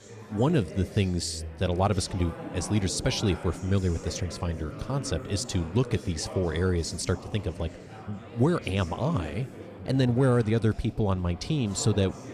one of the things that a lot of us can do as leaders especially if we're familiar with the StrengthsFinder finder concept is to look at these four areas and start to think of like where am i and then where are the other people on my team so that